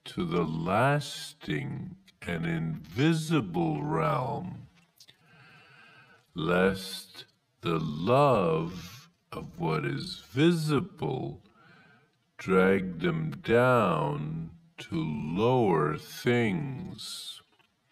to the lasting and invisible realm, lest the love of what is visible drag them down to lower things.